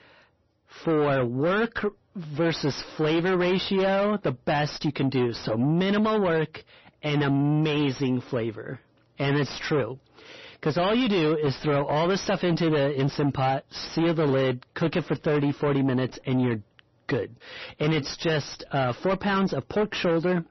for work versus flavor ratio, the best you can do. So minimal work and amazing flavor. And it's true. Because all you do is throw all this stuff into the instant pot, seal the lid, cook it for 30, 40 minutes, and you're good. And it's just uh, four pounds of pork shoulder,